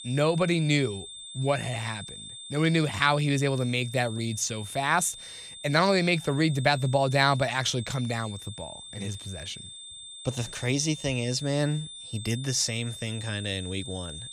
nobody knew what had happened. Nobody knew how he was able to make that read so fast, and not only make the read to bat the ball down, but actually come down with the ball in his possession. But the crazy thing is, man, he did the same thing kind of in week one